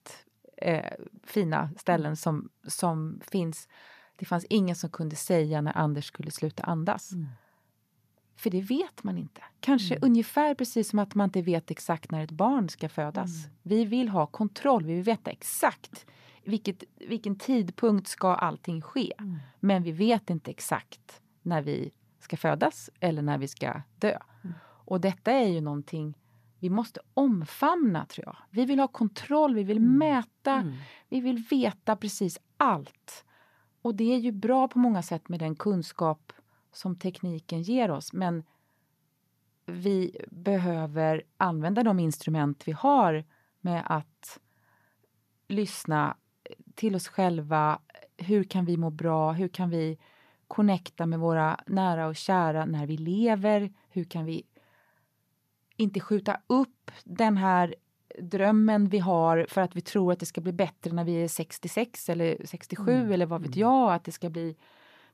Eh, fina ställen som, som finns. Det fanns ingen som kunde säga när Anders skulle sluta andas. Mm. För det vet man inte. Kanske mm. ungefär precis som att man inte vet exakt när ett barn ska födas. Mm. Vi vill ha kontroll. Vi vill veta exakt vilket, vilken tidpunkt ska allting ske. Mm. Men vi vet inte exakt när vi ska födas eller när vi ska dö. Mm. Och detta är ju någonting vi måste omfamna, tror jag. Vi vill ha kontroll, vi vill mm. mäta, mm. vi vill veta precis allt. Och det är ju bra på många sätt med den kunskap som tekniken ger oss, men vi behöver använda de instrument vi har med att lyssna till oss själva. Hur kan vi må bra? Hur kan vi connecta med våra nära och kära när vi lever? Hur kan vi inte skjuta upp den här drömmen vi har för att vi tror att det ska bli bättre när vi är 66 eller 67 mm. eller vad vet jag, att det ska bli,